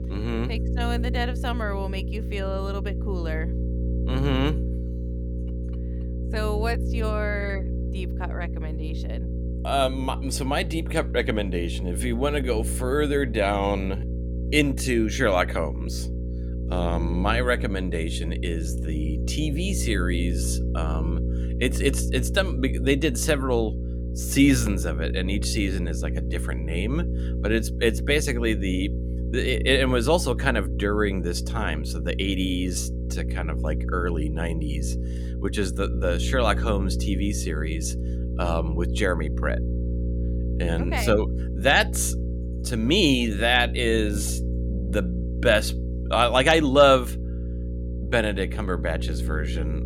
Mm-hmm. Fake snow in the dead of summer will make you feel a little bit cooler. Mm hmm so what's your deep cut recommendation um, so my deep cut recommendation if you want to go further down into sherlock holmes um, my recommendation is the tv series um, it's it's it's done they did several seasons of it and each season is like a different name but it's it's basically the, the it, it was also kind of during this time so the 80s to kind of like early '90s, which is the, the Sherlock Holmes TV series um, with Jeremy Brett, and okay. so that's to me that is the best. Uh, like I love Benedict Cumberbatch's version